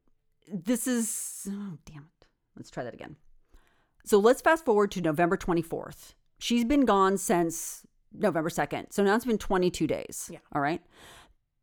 this is... Oh, damn it. Let's try that again. So let's fast forward to November 24th. She's been gone since November 2nd. So now it's been 22 days. Yeah. All right.